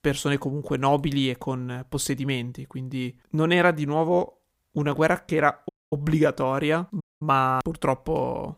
persone comunque nobili e con possedimenti quindi non era di nuovo una guerra che era obbligatoria ma purtroppo